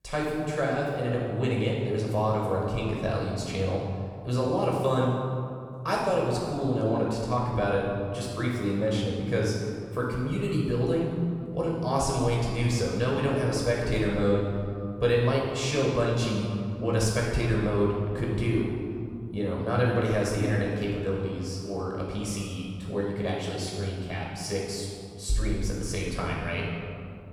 typhoon trav ended up winning it there's a vod over on kingathalion's channel it was a lot of fun i thought it was cool and i wanted to talk about it just briefly and mention it because for community building what an awesome way to do so no we don't have a spectator mode but it might show bungie what a spectator mode could do you know not everybody has the internet capabilities or a pc to where you could actually screen cap six streams at the same time right